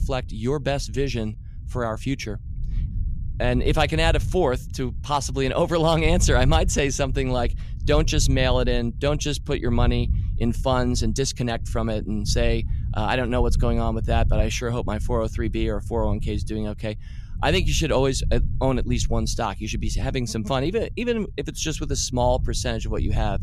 your best vision for our future and if i can add a fourth to possibly an overlong answer i might say something like don't just mail it in don't just put your money in funds and disconnect from it and say uh, i don't know what's going on with that but i sure hope my 403b or 401k is doing okay I think you should always own at least one stock. You should be having some fun, even, even if it's just with a small percentage of what you